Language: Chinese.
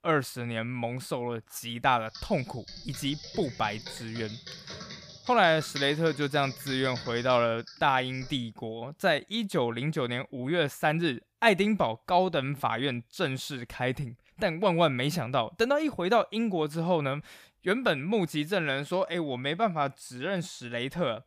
二十年蒙受了极大的痛苦以及不白之冤。后来，史雷特就这样自愿回到了大英帝国。在一九零九年五月三日，爱丁堡高等法院正式开庭，但万万没想到，等到一回到英国之后呢，原本目击证人说：“诶、欸、我没办法指认史雷特